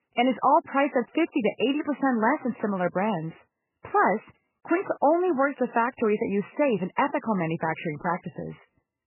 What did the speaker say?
And it's all priced at 50 to 80% less than similar brands. Plus, Quince only works with factories that use safe and ethical manufacturing practices.